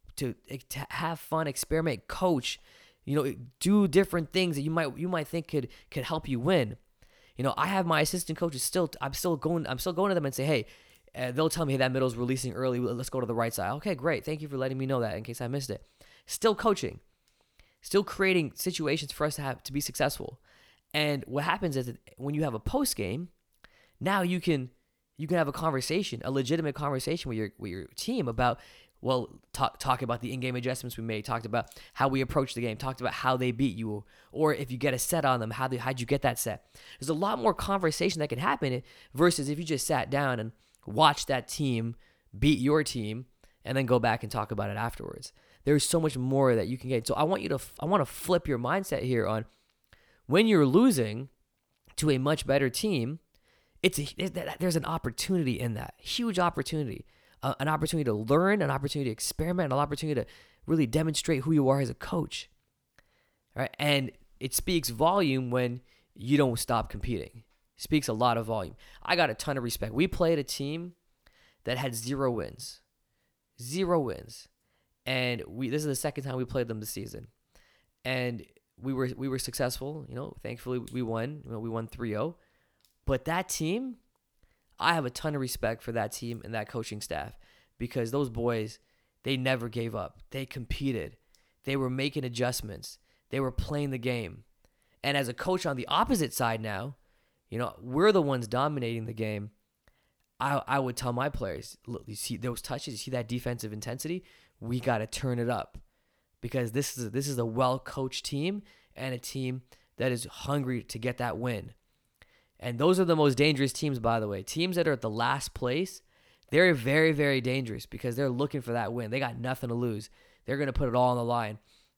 to, to have fun experiment, coach. You know, do different things that you might you might think could could help you win. You know, I have my assistant coaches still I'm still going I'm still going to them and say, "Hey, and they'll tell me hey, that middles releasing early. let's go to the right side. Okay, great. thank you for letting me know that in case I missed it. Still coaching, still creating situations for us to have to be successful. And what happens is that when you have a post game, now you can you can have a conversation, a legitimate conversation with your with your team about, well, talk talk about the in-game adjustments we made, talked about how we approached the game, talked about how they beat you or if you get a set on them, how they, how'd you get that set. There's a lot more conversation that can happen versus if you just sat down and watch that team beat your team and then go back and talk about it afterwards. There is so much more that you can gain. So I want you to I want to flip your mindset here on when you're losing to a much better team, it's a, there's an opportunity in that. Huge opportunity. Uh, an opportunity to learn, an opportunity to experiment, an opportunity to really demonstrate who you are as a coach. All right? And it speaks volume when you don't stop competing speaks a lot of volume. I got a ton of respect. We played a team that had zero wins. Zero wins. And we this is the second time we played them this season. And we were we were successful, you know, thankfully we won. You know, we won 3-0. But that team, I have a ton of respect for that team and that coaching staff because those boys, they never gave up. They competed. They were making adjustments. They were playing the game. And as a coach on the opposite side now, you know, we're the ones dominating the game. I, I would tell my players, look, you see those touches, you see that defensive intensity. We got to turn it up because this is, a, this is a well coached team and a team that is hungry to get that win. And those are the most dangerous teams, by the way, teams that are at the last place. They're very, very dangerous because they're looking for that win. They got nothing to lose. They're going to put it all on the line